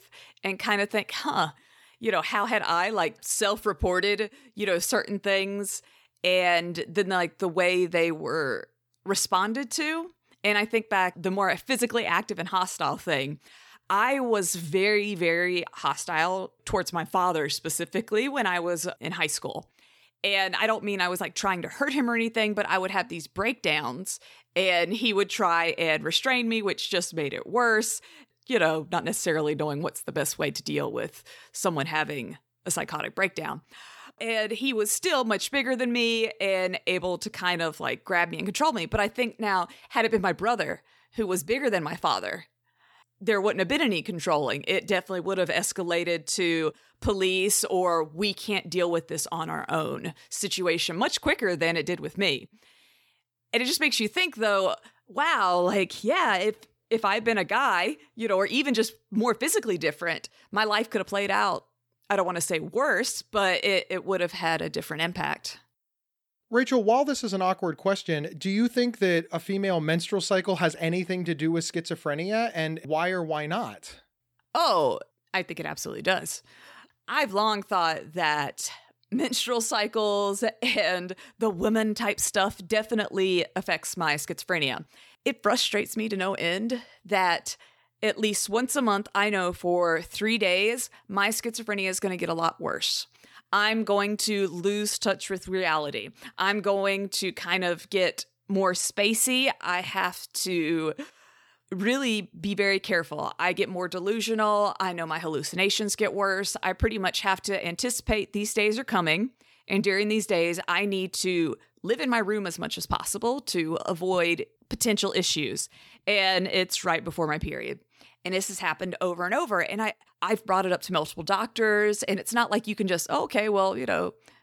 and kind of think, huh, you know, how had I like self reported, you know, certain things? and then like the way they were responded to and i think back the more physically active and hostile thing i was very very hostile towards my father specifically when i was in high school and i don't mean i was like trying to hurt him or anything but i would have these breakdowns and he would try and restrain me which just made it worse you know not necessarily knowing what's the best way to deal with someone having a psychotic breakdown and he was still much bigger than me and able to kind of like grab me and control me but i think now had it been my brother who was bigger than my father there wouldn't have been any controlling it definitely would have escalated to police or we can't deal with this on our own situation much quicker than it did with me and it just makes you think though wow like yeah if if i'd been a guy you know or even just more physically different my life could have played out I don't want to say worse, but it, it would have had a different impact. Rachel, while this is an awkward question, do you think that a female menstrual cycle has anything to do with schizophrenia and why or why not? Oh, I think it absolutely does. I've long thought that menstrual cycles and the woman type stuff definitely affects my schizophrenia. It frustrates me to no end that. At least once a month, I know for three days, my schizophrenia is going to get a lot worse. I'm going to lose touch with reality. I'm going to kind of get more spacey. I have to really be very careful. I get more delusional. I know my hallucinations get worse. I pretty much have to anticipate these days are coming. And during these days, I need to live in my room as much as possible to avoid potential issues. And it's right before my period. And this has happened over and over. And I, I've brought it up to multiple doctors. And it's not like you can just, oh, okay, well, you know,